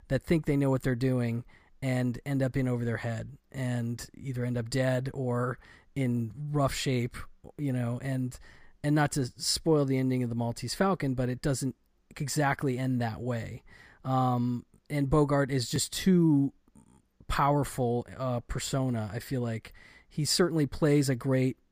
that think they know what they're doing and end up in over their head and either end up dead or in rough shape, you know, and. And not to spoil the ending of the Maltese Falcon, but it doesn't exactly end that way. Um, and Bogart is just too powerful a uh, persona. I feel like he certainly plays a great